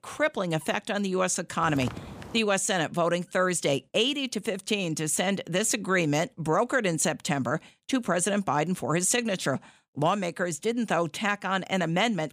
crippling effect on the U.S. economy. The U.S. Senate voting Thursday 80 to 15 to send this agreement, brokered in September, to President Biden for his signature. Lawmakers didn't, though, tack on an amendment